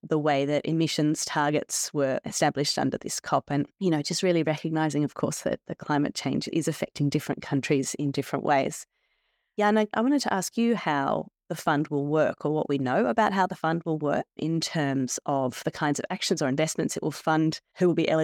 the way that emissions targets were established under this cop and you know just really recognizing of course that the climate change is affecting different countries in different ways yana i wanted to ask you how the fund will work or what we know about how the fund will work in terms of the kinds of actions or investments it will fund who will be